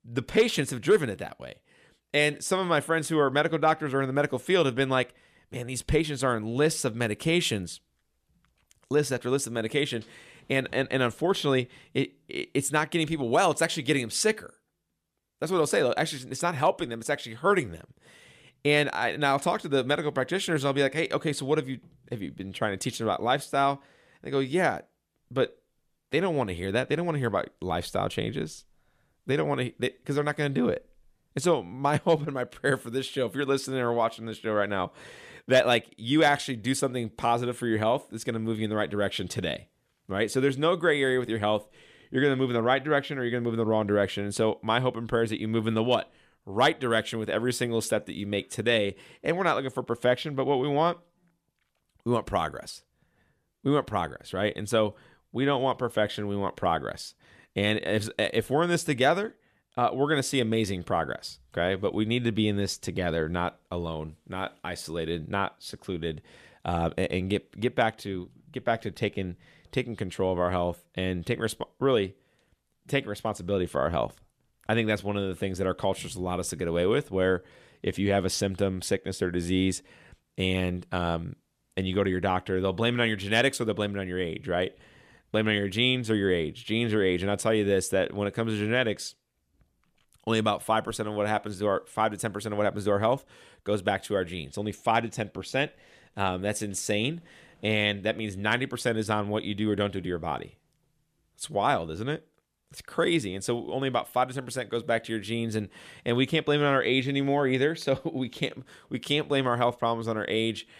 the patients have driven it that way, and some of my friends who are medical doctors or in the medical field have been like, "Man, these patients are in lists of medications, list after list of medications. and and and unfortunately, it, it, it's not getting people well. It's actually getting them sicker. That's what they'll say. Actually, it's not helping them. It's actually hurting them. And, I, and I'll talk to the medical practitioners. And I'll be like, "Hey, okay, so what have you have you been trying to teach them about lifestyle?" They go, "Yeah, but they don't want to hear that. They don't want to hear about lifestyle changes." They don't want to, because they, they're not going to do it. And so, my hope and my prayer for this show, if you're listening or watching this show right now, that like you actually do something positive for your health, that's going to move you in the right direction today, right? So there's no gray area with your health. You're going to move in the right direction, or you're going to move in the wrong direction. And so, my hope and prayer is that you move in the what right direction with every single step that you make today. And we're not looking for perfection, but what we want, we want progress. We want progress, right? And so, we don't want perfection. We want progress and if, if we're in this together uh, we're going to see amazing progress okay but we need to be in this together not alone not isolated not secluded uh, and get get back to get back to taking taking control of our health and take resp- really taking responsibility for our health i think that's one of the things that our culture has allowed us to get away with where if you have a symptom sickness or disease and um, and you go to your doctor they'll blame it on your genetics or they'll blame it on your age right Blame on your genes or your age genes or age and i'll tell you this that when it comes to genetics only about five percent of what happens to our five to ten percent of what happens to our health goes back to our genes only five to ten percent um, that's insane and that means ninety percent is on what you do or don't do to your body it's wild isn't it it's crazy, and so only about five to ten percent goes back to your genes, and, and we can't blame it on our age anymore either. So we can't we can't blame our health problems on our age,